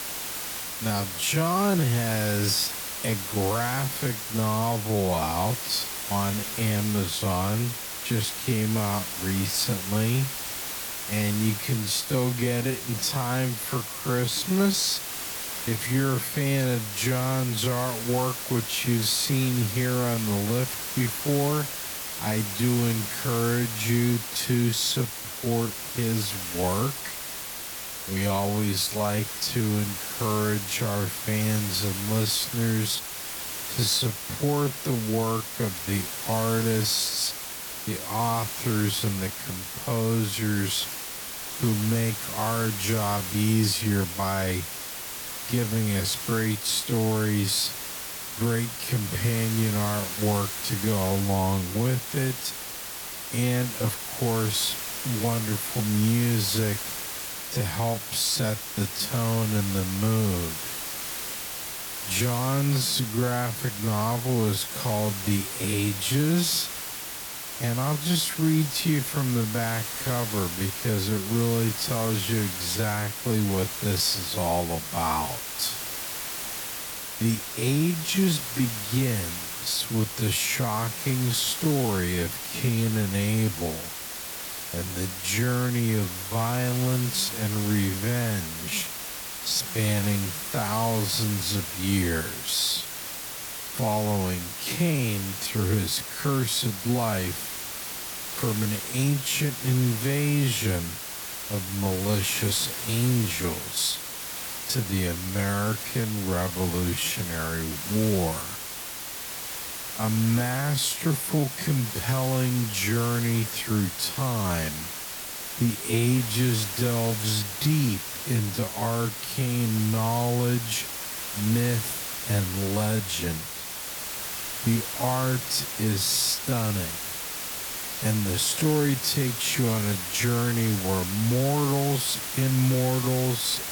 Now John has a graphic novel out on Amazon, just came out recently, and you can still get it in time for Christmas. If you're a fan of John's artwork which you've seen here on the lift before, I do encourage you to support his work. We always like to encourage our fans and listeners to support the work of the artists, the authors and the composers who make our job easier by giving us great stories. Great companion artwork to go along with it, and of course, wonderful music to help set the tone and the mood. John's graphic novel is called The Ages, and I'll just read to you from the back cover because it really tells you exactly what this is all about. The Ages begins with the shocking story of Cain and Abel and the journey of violence and revenge spanning thousands of years, following Cain through his cursed life from an ancient invasion of malicious angels. To the American Revolutionary War. A masterful, compelling journey through time, the ages delves deep into arcane knowledge, myth, and legend. The art is stunning, and the story takes you on a journey where mortals, immortals,